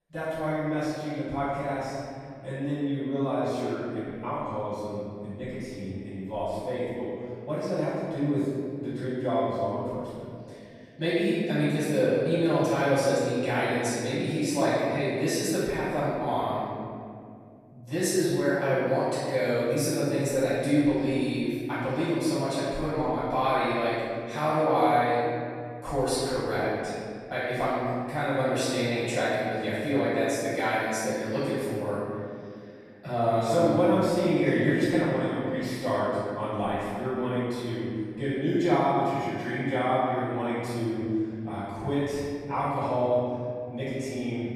that's why you're messaging the podcast and then you realize you're in alcoholism and nicotine and you've lost faith but what does that have to do with the dream job as law enforcement maybe he i mean cuz the email title says need guidance and maybe he's like hey this is the path i'm on this is where i want to go these are the things that i do believe i believe them so much i put them on my body like how do i course correct I, if i'm kind of understanding and tracking with you i feel like that's the guidance that you're looking for um, so what i'm seeing here you're just kind of wanting a restart on life you're wanting to get a new job which is your dream job you're wanting to uh, quit alcohol nicotine